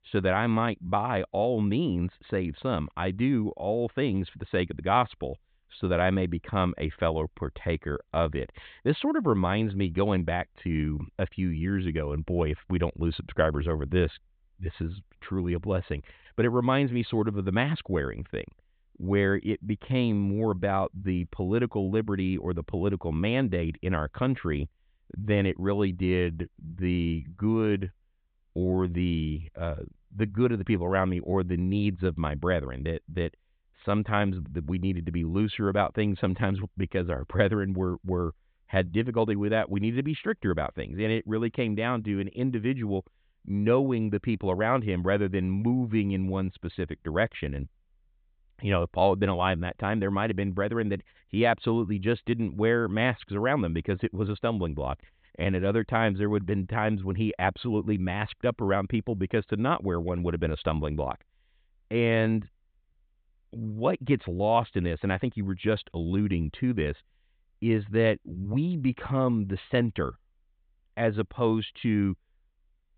so that I might by all means save some. I do all things for the sake of the gospel. So that I may become a fellow partaker of it. This sort of reminds me, going back to a few years ago, and boy, if we don't lose subscribers over this, this is truly a blessing. But it reminds me sort of of the mask wearing thing, where it became more about the political liberty or the political mandate in our country than it really did the good or the uh, the good of the people around me or the needs of my brethren. That that sometimes we needed to be looser about things sometimes because our brethren were, were had difficulty with that we needed to be stricter about things and it really came down to an individual knowing the people around him rather than moving in one specific direction and you know if paul had been alive in that time there might have been brethren that he absolutely just didn't wear masks around them because it was a stumbling block and at other times there would have been times when he absolutely masked up around people because to not wear one would have been a stumbling block and what gets lost in this, and I think you were just alluding to this, is that we become the center as opposed to